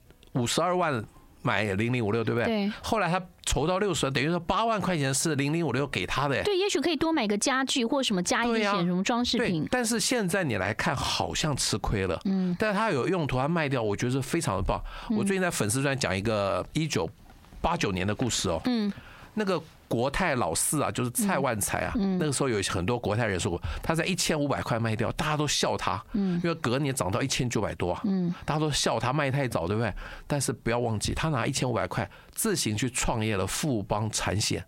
五十二万买零零五六，对不对，后来他。筹到六十，等于说八万块钱是零零五六给他的。对，也许可以多买个家具或什么家一、啊、什么装饰品。但是现在你来看，好像吃亏了。嗯。但是他有用途，他卖掉，我觉得是非常的棒、嗯。我最近在粉丝端讲一个一九八九年的故事哦。嗯。那个国泰老四啊，就是蔡万财啊嗯。嗯。那个时候有很多国泰人说过，他在一千五百块卖掉，大家都笑他。嗯。因为隔年涨到一千九百多。嗯。大家都笑他卖太早，对不对？但是不要忘记，他拿一千五百块。自行去创业了，富邦产险